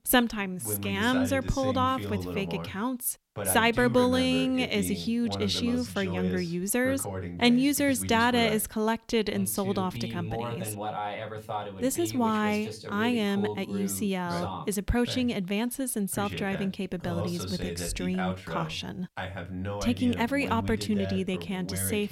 Sometimes scams are pulled off with fake accounts. Cyberbullying is a huge issue for younger users, and users' data is collected and sold off to companies. This is why I am at UCL is approaching advances in self-driving capabilities with extreme caution, taking every opportunity they can to